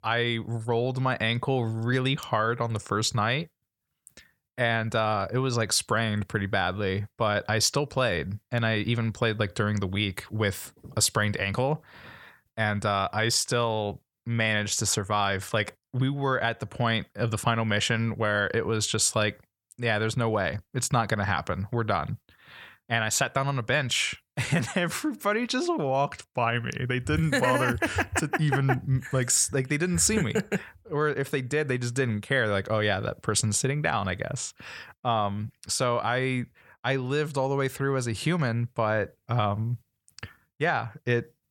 I rolled my ankle really hard on the first night, and uh, it was like sprained pretty badly. But I still played, and I even played like during the week with a sprained ankle. And uh, I still managed to survive. Like we were at the point of the final mission where it was just like, "Yeah, there's no way. It's not going to happen. We're done." And I sat down on a bench, and everybody just walked by me. They didn't bother to even like like they didn't see me, or if they did, they just didn't care. They're like, oh yeah, that person's sitting down. I guess. Um, so I I lived all the way through as a human, but um, yeah, it.